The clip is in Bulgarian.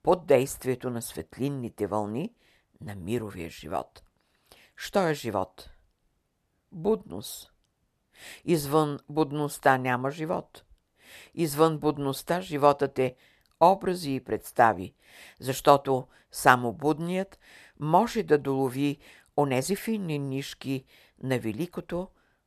под действието на светлинните вълни на мировия живот. Що е живот? Будност. Извън будността няма живот. Извън будността животът е образи и представи, защото само будният може да долови онези финни нишки на великото